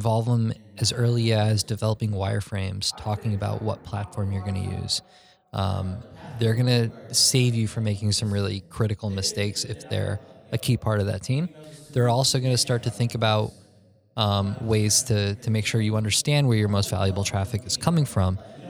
them as early as developing wireframes, talking about what platform you're going to use. Um, they're going to save you from making some really critical mistakes if they're a key part of that team. They're also going to start to think about um, ways to to make sure you understand where your most valuable traffic is coming from,